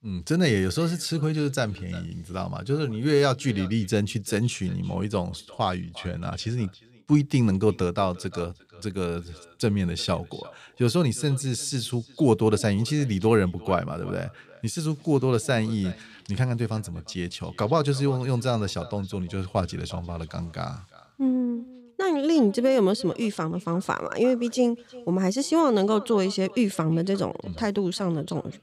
嗯，真的也有时候是吃亏就是占便宜，你知道吗？就是你越要据理力争去争取你某一种话语权啊，其实你不一定能够得到这个这个正面的效果。有时候你甚至试出过多的善意，其实礼多人不怪嘛，对不对？你试出过多的善意，你看看对方怎么接球，搞不好就是用用这样的小动作，你就是化解了双方的尴尬。嗯。那你另你这边有没有什么预防的方法嘛？因为毕竟我们还是希望能够做一些预防的这种态度上的这种、